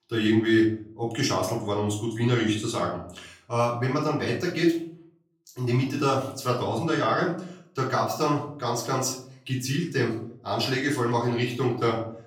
da irgendwie abgeschasselt worden, um es gut wienerisch zu sagen. Wenn man dann weitergeht, in die Mitte der 2000er Jahre, da gab es dann ganz, ganz gezielte Anschläge, vor allem auch in Richtung der